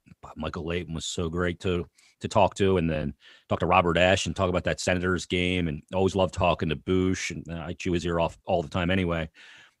Michael Layton was so great to, to talk to, and then talk to Robert Ash and talk about that Senators game, and always loved talking to Boosh and uh, I chew his ear off all the time anyway,